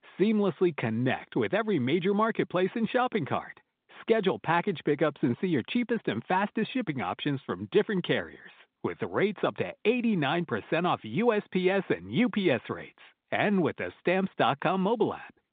seamlessly connect with every major marketplace and shopping cart. Schedule package pickups and see your cheapest and fastest shipping options from different carriers. With rates up to 89% off USPS and UPS rates. And with the Stamps.com mobile app,